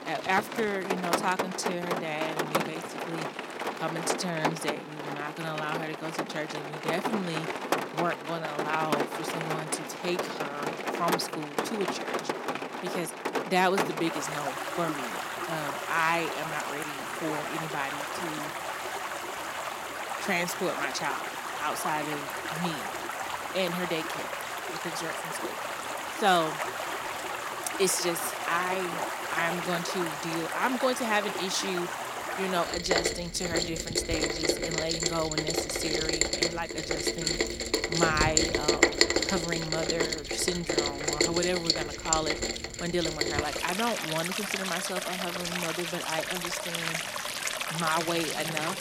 after, you know, talking to her dad and we basically come to terms that we were not going to allow her to go to church and we definitely weren't going to allow for someone to take her from school to a church because that was the biggest no for me. Um I am not ready for anybody to transport my child outside of me and her daycare that picks her up from school. So it's just i i am going to deal i'm going to have an issue you know adjusting to her different stages and letting go when necessary and like adjusting my um hovering mother syndrome or whatever we're going to call it when dealing with her like i don't want to consider myself a hovering mother but i understand my way